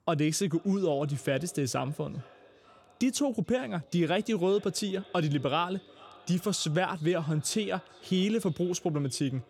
og det ikke skal gå ud over de fattigste i samfundet. De to grupperinger, de rigtige røde partier og de liberale, de får svært ved at håndtere hele forbrugsproblematikken,